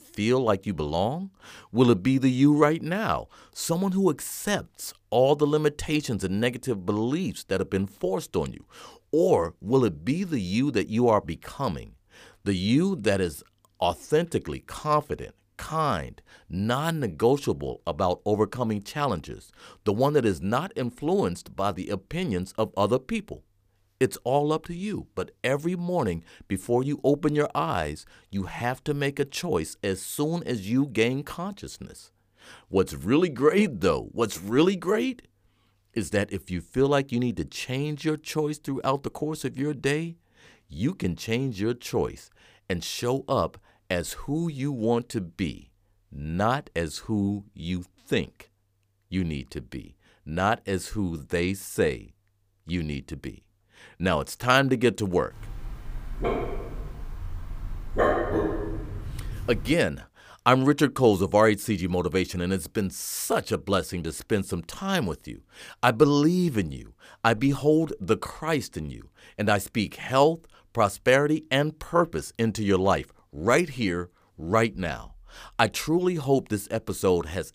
feel like you belong? Will it be the you right now? Someone who accepts all the limitations and negative beliefs that have been forced on you? Or will it be the you that you are becoming? The you that is authentically confident, kind, non negotiable about overcoming challenges. The one that is not influenced by the opinions of other people. It's all up to you. But every morning before you open your eyes, you have to make a choice as soon as you gain consciousness. What's really great, though, what's really great is that if you feel like you need to change your choice throughout the course of your day, you can change your choice and show up as who you want to be, not as who you think you need to be, not as who they say you need to be. Now it's time to get to work. Again, I'm Richard Coles of RHCG Motivation and it's been such a blessing to spend some time with you. I believe in you. I behold the Christ in you. And I speak health, prosperity, and purpose into your life right here, right now. I truly hope this episode has